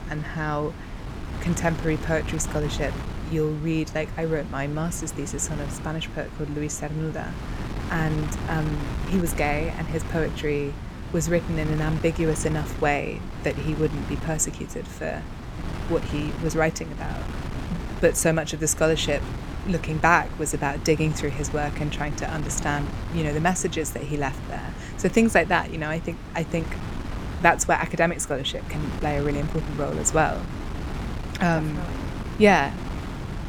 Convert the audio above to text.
and how contemporary poetry scholarship you'll read like i wrote my master's thesis on a spanish poet called luis cernuda and um he was gay and his poetry was written in an ambiguous enough way that he wouldn't be persecuted for what he was writing about but so much of the scholarship looking back was about digging through his work and trying to understand you know the messages that he left there so things like that you know i think i think that's where academic scholarship can play a really important role as well um Definitely. yeah